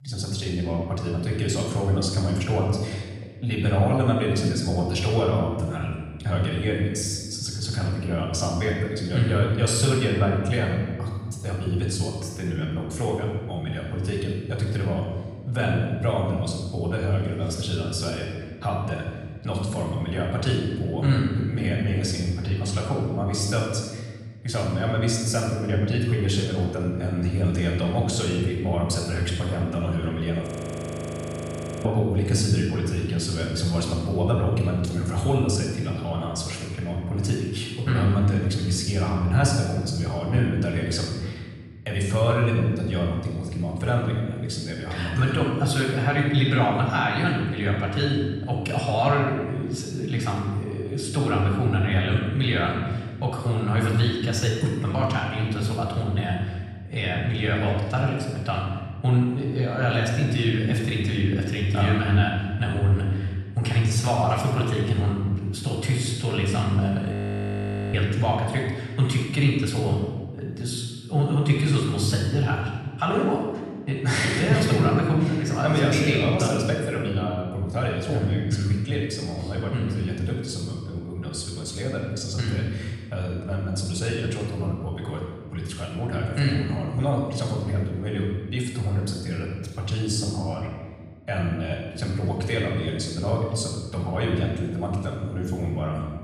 liksom sätter sig in i vad partierna tycker i sakfrågorna, så kan man ju förstå att Liberalerna blir liksom det som återstår av den här högerregeringens så kallade gröna samvete. Jag, mm. jag, jag sörjer verkligen att det har blivit så att det nu är en blockfråga om miljöpolitiken. Jag tyckte det var väldigt, väldigt bra när det var så att både höger och vänstersidan i Sverige hade någon form av miljöparti på, mm. med, med sin partikonstellation. Man visste att Ja, men visst, Centern och Miljöpartiet skiljer sig väl åt en, en hel del de också, i vad de sätter högst på agendan och hur de vill genomföra var på olika sidor i politiken, så var det som att båda blocken var tvungna att förhålla sig till att ha en ansvarsfull klimatpolitik. Och Då mm. behövde man inte liksom riskera att hamna i den här situationen som vi har nu, där det är liksom är vi för eller emot att göra någonting åt klimatförändringarna? Liberalerna är ju ändå ett miljöparti och har liksom, stora ambitioner när det gäller miljön. Och Hon har ju fått vika sig uppenbart här. Det är ju inte så att hon är, är miljöhatare. Liksom, utan hon, jag har läst intervju efter intervju efter intervju ja. med henne när hon, hon kan inte kan svara för politiken. Hon står tyst och liksom, helt tillbakatryckt. Hon tycker inte så det så, hon tycker så som hon säger här. Hallå! Vi har stora ambitioner. Jag har ha massa respekt för de mina Pourmokhtari. Jag tror mm. hon är ganska skicklig. Liksom. Och hon har ju varit mm. så jätteduktig som ungdomsförbundsledare. Liksom. Så mm. att det, men, men som du säger, jag tror att hon håller på att begå ett politiskt självmord här. Mm. Att hon har, hon har liksom fått en helt omöjlig uppgift och hon representerar ett parti som har en liksom, bråkdel av regeringsunderlaget. Så att de har ju egentligen inte makten. Och Nu får hon bara